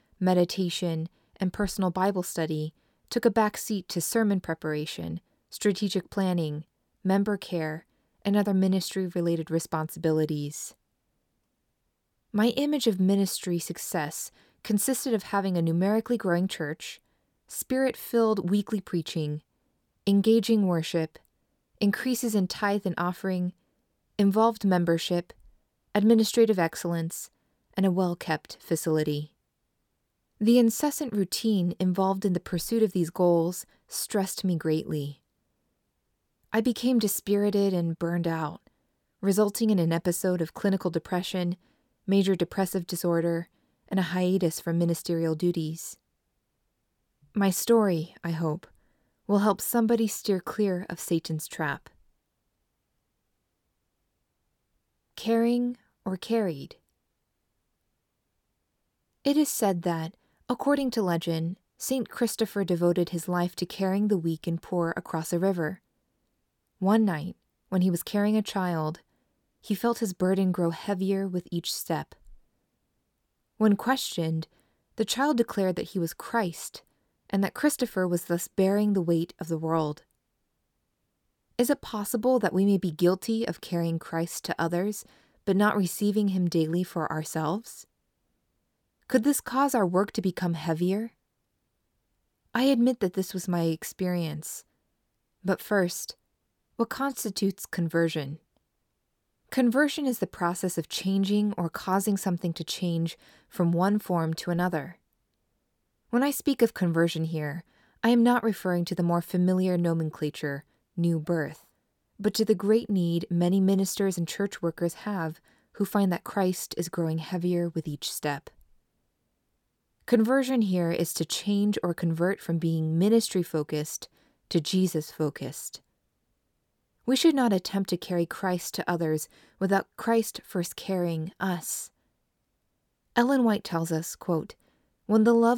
meditation and personal bible study took a back seat to sermon preparation strategic planning member care and other ministry-related responsibilities my image of ministry success consisted of having a numerically growing church spirit-filled weekly preaching engaging worship Increases in tithe and offering, involved membership, administrative excellence, and a well kept facility. The incessant routine involved in the pursuit of these goals stressed me greatly. I became dispirited and burned out, resulting in an episode of clinical depression, major depressive disorder, and a hiatus from ministerial duties. My story, I hope, will help somebody steer clear of satan's trap carrying or carried it is said that according to legend saint christopher devoted his life to carrying the weak and poor across a river one night when he was carrying a child he felt his burden grow heavier with each step when questioned the child declared that he was christ and that Christopher was thus bearing the weight of the world. Is it possible that we may be guilty of carrying Christ to others but not receiving Him daily for ourselves? Could this cause our work to become heavier? I admit that this was my experience. But first, what constitutes conversion? Conversion is the process of changing or causing something to change from one form to another. When I speak of conversion here, I am not referring to the more familiar nomenclature, new birth, but to the great need many ministers and church workers have who find that Christ is growing heavier with each step. Conversion here is to change or convert from being ministry focused to Jesus focused. We should not attempt to carry Christ to others without Christ first carrying us. Ellen White tells us, quote, when the